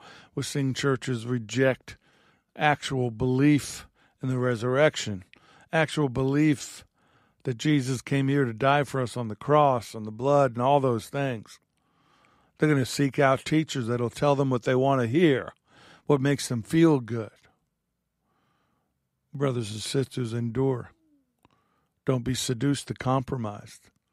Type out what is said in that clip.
We're seeing churches reject actual belief in the resurrection, actual belief that Jesus came here to die for us on the cross and the blood and all those things. They're gonna seek out teachers that'll tell them what they want to hear, what makes them feel good. Brothers and sisters, endure. Don't be seduced to compromise.